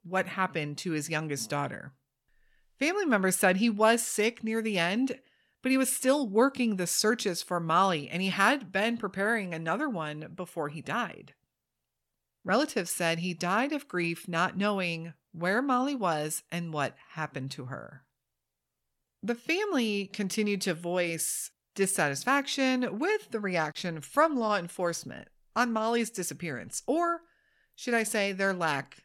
what happened to his youngest daughter. Family members said he was sick near the end, but he was still working the searches for Molly and he had been preparing another one before he died. Relatives said he died of grief, not knowing where Molly was and what happened to her. The family continued to voice. Dissatisfaction with the reaction from law enforcement on Molly's disappearance, or should I say, their lack